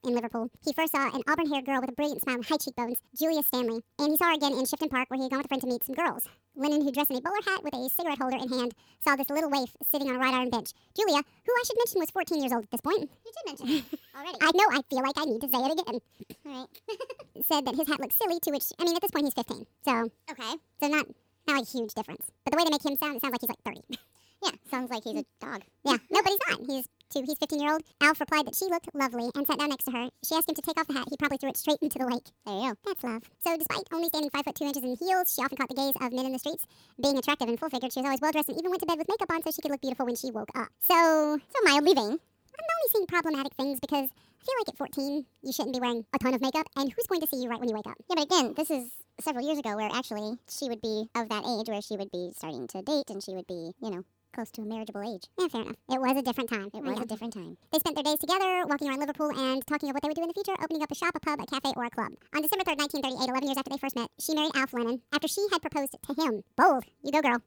in Liverpool, he first saw an auburn-haired girl with a brilliant smile and high cheekbones, Julia Stanley, and he saw her again in Shifton Park, where he had gone with a friend to meet some girls. Lennon, who dressed in a bowler hat with a cigarette holder in hand, saw this little waif sitting on a wrought iron bench. Julia, who I should mention was fourteen years old at this point, you should mention. already I know I feel like I need to say it again all right said that his hat looks silly to which I mean at this point he's 15 so okay so not not like a huge difference but the way they make him sound it sounds like he's like 30. yeah sounds like he's a dog yeah no but he's not he's two he's 15 year old Alf replied that she looked lovely and sat down next to her she asked him to take off the hat he probably threw it straight into the lake. There you go. That's love. So, despite only standing five foot two inches in heels, she often caught the gaze of men in the streets. Being attractive and full figured, she was always well dressed and even went to bed with makeup on so she could look beautiful when she woke up. So. So mildly vain. I'm only seeing problematic things because I feel like at 14, you shouldn't be wearing a ton of makeup. And who's going to see you right when you wake up? Yeah, but again, this is. Several years ago, where actually she would be of that age where she would be starting to date and she would be, you know, close to a marriageable age. Yeah, fair enough. It was a different time. It was okay. a different time. They spent their days together, walking around Liverpool and talking of what they would do in the future, opening up a shop, a pub, a cafe, or a club. On December 3rd, 1938, 11 years after they first met, she married Alf Lennon after she had proposed to him. Bold. You go, girl.